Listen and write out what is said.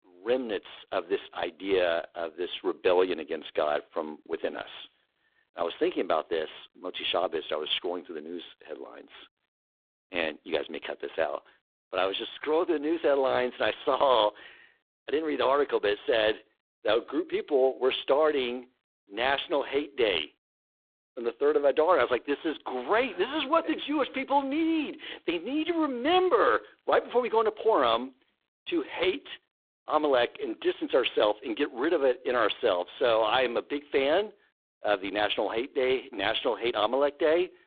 remnants of this idea of this rebellion against God from within us. And I was thinking about this, Mochi Shabbos, I was scrolling through the news headlines, and you guys may cut this out, but I was just scrolling through the news headlines and I saw, I didn't read the article, but it said that a group of people were starting National Hate Day. And the third of Adar. dollar. And I was like, this is great. This is what the Jewish people need. They need to remember right before we go into Purim to hate Amalek and distance ourselves and get rid of it in ourselves. So I am a big fan of the National Hate Day, National Hate Amalek Day.